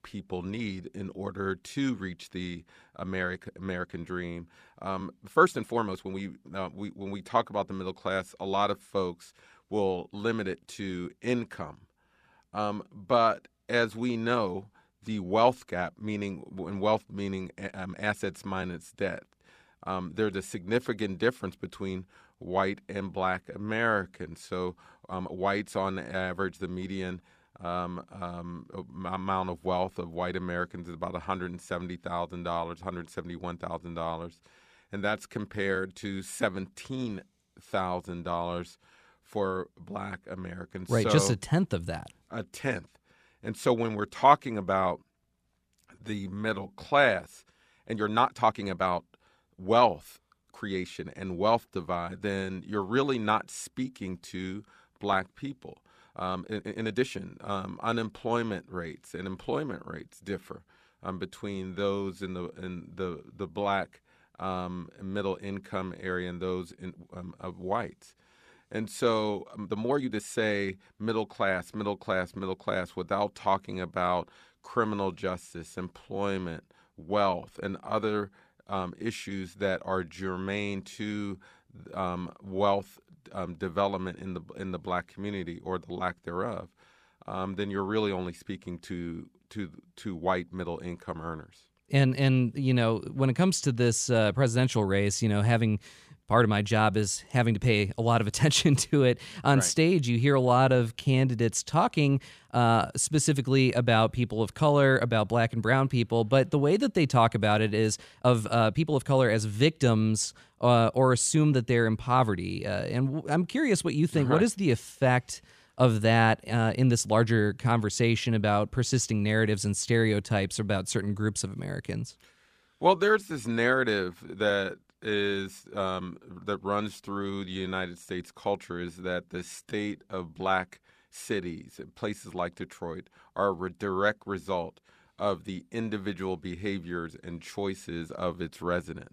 people need in order to reach the America, american dream. Um, first and foremost, when we, uh, we when we talk about the middle class, a lot of folks will limit it to income. Um, but as we know, the wealth gap, meaning wealth meaning assets minus debt, um, there's a significant difference between white and black americans. so um, whites on average, the median, um, um, amount of wealth of white Americans is about one hundred seventy thousand dollars, one hundred seventy-one thousand dollars, and that's compared to seventeen thousand dollars for Black Americans. Right, so, just a tenth of that. A tenth, and so when we're talking about the middle class, and you're not talking about wealth creation and wealth divide, then you're really not speaking to Black people. Um, in, in addition, um, unemployment rates and employment rates differ um, between those in the in the, the black um, middle income area and those in, um, of whites. And so um, the more you just say middle class, middle class, middle class without talking about criminal justice, employment, wealth, and other um, issues that are germane to, um, wealth um, development in the, in the black community or the lack thereof, um, then you're really only speaking to, to, to white middle income earners and And, you know, when it comes to this uh, presidential race, you know, having part of my job is having to pay a lot of attention to it on right. stage. You hear a lot of candidates talking uh, specifically about people of color, about black and brown people. But the way that they talk about it is of uh, people of color as victims uh, or assume that they're in poverty. Uh, and w- I'm curious what you think. Uh-huh. What is the effect? Of that uh, in this larger conversation about persisting narratives and stereotypes about certain groups of Americans? Well, there's this narrative that is um, that runs through the United States culture is that the state of black cities and places like Detroit are a direct result of the individual behaviors and choices of its